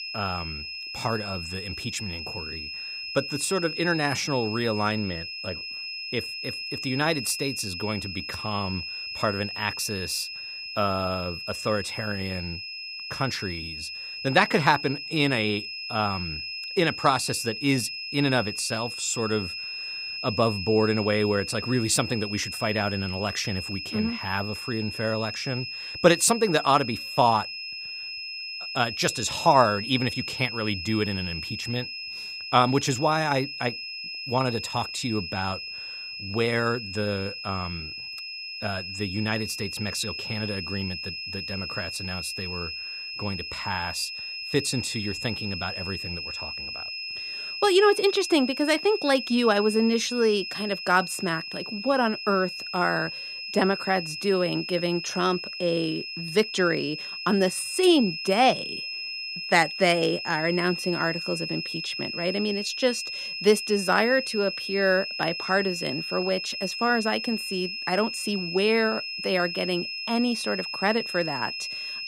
part of the impeachment inquiry. But the sort of international realignment, like if, if, if the United States is going to become part of an axis, of authoritarian countries, then that could happen in a um, in a process that is in and of itself sort of above board in a way where it's like really something that we should fight out in an election if we can mm-hmm. have a free and fair election. But it's something that ought to be fought uh, just as hard, even if you can't really do it in an impeachment. Um, which is why I I wanted to talk to you about where the um, uh, the United States Mexico Canada agreement that the Democrats announced they were going to pass fits into your thinking about everything that we're talking about. Well, you know, it's interesting because I think, like you, I was initially kind of gobsmacked like, what on earth are Democrats doing giving Trump a victory on the same day? That they are announcing articles of impeachment, right? I mean, it's just this desire to appear bipartisan, for which, as far as I can see, I don't see where they are getting any sort of credit for that.